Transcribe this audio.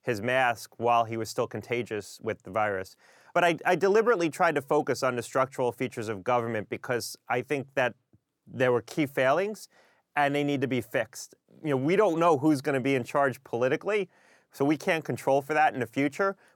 his mask while he was still contagious with the virus. But I, I deliberately tried to focus on the structural features of government because I think that there were key failings. And they need to be fixed. You know, we don't know who's going to be in charge politically, so we can't control for that in the future,